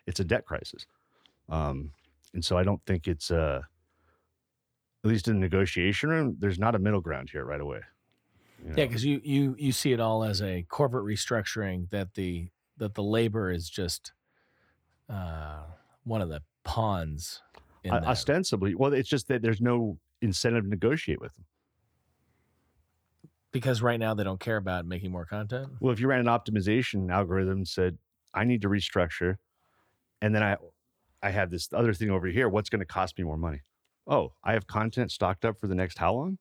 it's a debt crisis. Um, and so I don't think it's, uh at least in the negotiation room, there's not a middle ground here right away. You know? Yeah, because you you you see it all as a corporate restructuring that the that the labor is just uh, one of the pawns, in uh, ostensibly. Well, it's just that there's no incentive to negotiate with them. Because right now they don't care about making more content. Well, if you ran an optimization algorithm said, "I need to restructure," and then I, I have this other thing over here. What's going to cost me more money? Oh, I have content stocked up for the next how long?